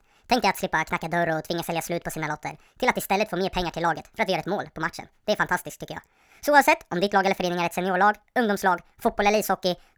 Tänkte jag att slippa knacka dörr och tvinga sälja slut på sina lotter, till att istället få mer pengar till laget för att vi gör ett mål på matchen. Det är fantastiskt tycker jag. Så oavsett om ditt lag eller föreningar är ett seniorlag, ungdomslag, fotboll eller ishockey,